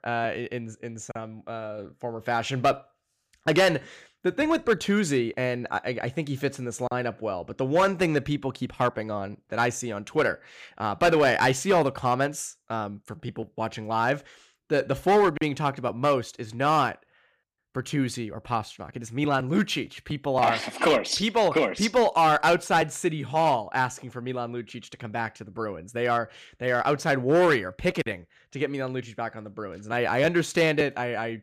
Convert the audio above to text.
in in some uh, form or fashion. But again, the thing with Bertuzzi, and I, I think he fits in this lineup well. But the one thing that people keep harping on that I see on Twitter, uh, by the way, I see all the comments um, from people watching live. That the forward being talked about most is not. Bertuzzi or Pasternak. It is Milan Lucic. People are, of course, people, of course. people are outside City Hall asking for Milan Lucic to come back to the Bruins. They are, they are outside Warrior picketing to get Milan Lucic back on the Bruins. And I, I understand it. I, I,